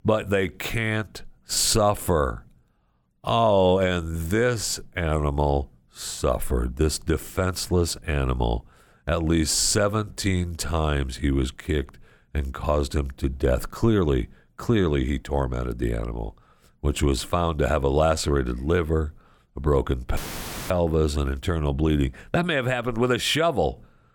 but they can't suffer. Oh, and this animal suffered, this defenseless animal at least 17 times he was kicked and caused him to death clearly clearly he tormented the animal which was found to have a lacerated liver a broken pelvis and internal bleeding that may have happened with a shovel